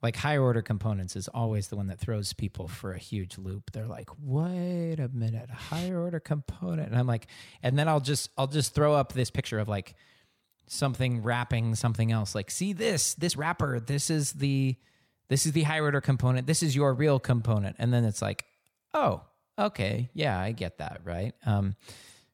like higher order components is always the one that throws people for a huge loop. They're like, "Wait a minute, higher order component and I'm like, and then i'll just I'll just throw up this picture of like something wrapping something else, like see this, this wrapper this is the this is the higher order component. this is your real component, and then it's like, "Oh, okay, yeah, I get that right um